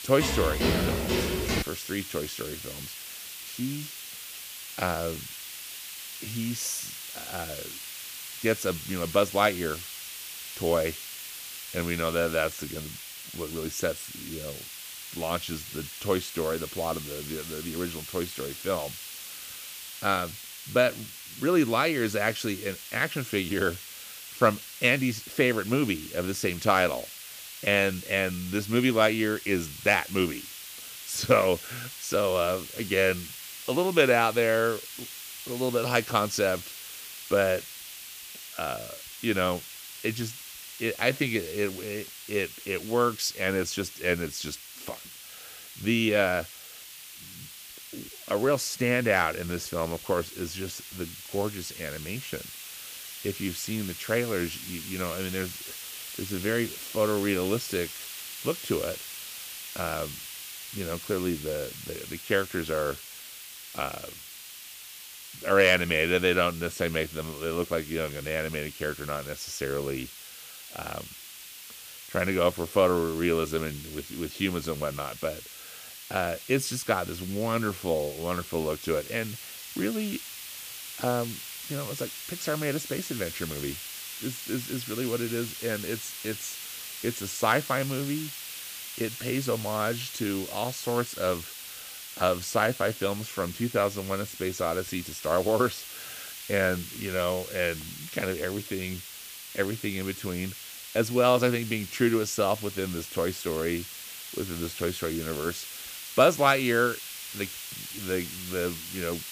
Toy Story films at least the first 3 Toy Story films he uh, he's, uh, gets a you know a Buzz Lightyear toy and we know that that's again, what really sets you know launches the Toy Story the plot of the the, the, the original Toy Story film um uh, but really, liar is actually an action figure from Andy's favorite movie of the same title and and this movie Light is that movie so so uh again a little bit out there, a little bit high concept, but uh you know it just it, I think it it it it works and it's just and it's just fun the uh. A real standout in this film, of course, is just the gorgeous animation. If you've seen the trailers, you, you know, I mean, there's there's a very photorealistic look to it. Um, you know, clearly the the, the characters are uh, are animated. They don't necessarily make them. They look like you know an animated character, not necessarily um, trying to go for photorealism and with with humans and whatnot, but. Uh, it's just got this wonderful, wonderful look to it, and really, um, you know, it's like Pixar made a space adventure movie. This is really what it is, and it's it's it's a sci-fi movie. It pays homage to all sorts of of sci-fi films from 2001: A Space Odyssey to Star Wars, and you know, and kind of everything, everything in between, as well as I think being true to itself within this Toy Story, within this Toy Story universe. Buzz Lightyear, the, the the you know